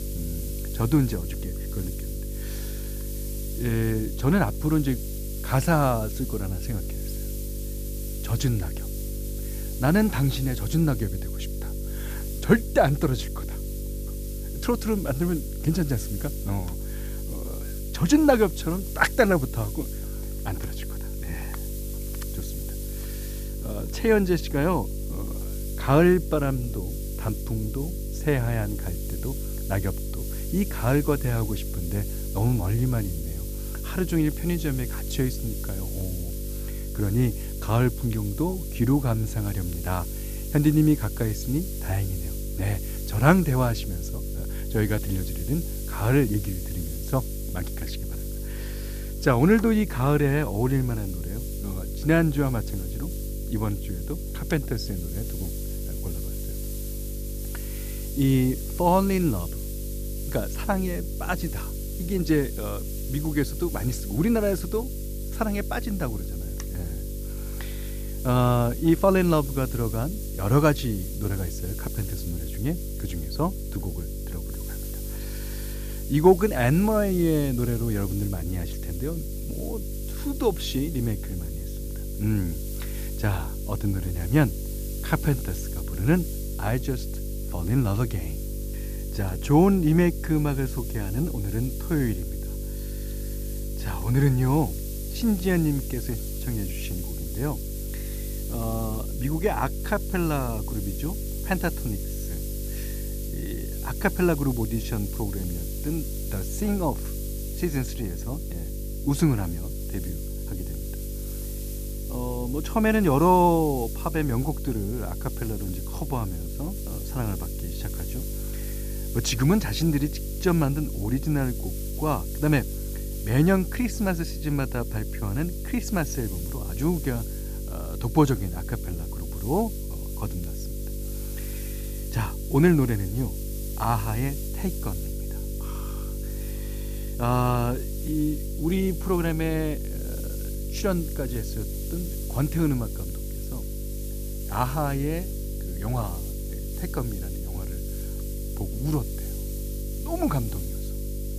음, 저도 이제 어저께 그런 느낌인데. 예, 저는 앞으로 이제 가사 쓸 거라 생각했어요. 젖은 낙엽. 나는 당신의 젖은 낙엽이 되고 싶다. 절대 안 떨어질 거다. 트로트로 만들면 괜찮지 않습니까? 어. 어, 젖은 낙엽처럼 딱달라붙어가고안 떨어질 거다. 네. 좋습니다. 최연재씨가요. 어, 어, 가을 바람도 단풍도 새하얀 갈대도 낙엽도 이 가을과 대화하고 싶은데 너무 멀리만 있네요. 하루 종일 편의점에 갇혀 있으니까요. 어. 그러니 가을 풍경도 귀로 감상하렵니다. 현디 님이 가까이 있으니 다행이네요. 네 저랑 대화하시면서 저희가 들려드리는 가을 얘기를 들으면서 만끽하시기 바랍니다.자 오늘도 이 가을에 어울릴 만한 노래요. 어, 지난주와 마찬가지로 이번 주에도 카펜터스의 노래 두곡 골라봤어요. 이 (fall in love) 그러니까 사랑에 빠지다. 이게 이제 어, 미국에서도 많이 쓰고 우리나라에서도 사랑에 빠진다고 그러잖아요. 네. 어, 이 Fall in Love가 들어간 여러 가지 노래가 있어요. 카펜터스 노래 중에 그 중에서 두 곡을 들어보려고 합니다. 이 곡은 앤무라이의 노래로 여러분들 많이 아실 텐데요. 뭐 투도 없이 리메이크를 많이 했습니다. 음. 자, 어떤 노래냐면 카펜터스가 부르는 I Just Fall in Love Again. 자, 좋은 리메이크 음악을 소개하는 오늘은 토요일입니다. 자, 오늘은요. 신지현 님께서 신청해 주신 곡인데요. 어, 미국의 아카펠라 그룹이죠, 팬타토닉스. 아카펠라 그룹 오디션 프로그램이었던 The Sing o f 시즌 3에서 예. 우승을 하며 데뷔하게 됩니다. 어, 뭐 처음에는 여러 팝의 명곡들을 아카펠라로 이제 커버하면서 어, 사랑을 받기 시작하죠. 뭐 지금은 자신들이 직접 만든 오리지널 곡과 그 다음에 매년 크리스마스 시즌마다 발표하는 크리스마스 앨범으로 아주 독보적인 아카펠라 그룹으로 거듭났습니다. 자, 오늘 노래는요. 아하의 태건입니다. 아, 우리 프로그램에 출연까지 했었던 권태훈 음악 감독께서 아하의 그 영화 태건이라는 영화를 보고 울었대요. 너무 감동이어서.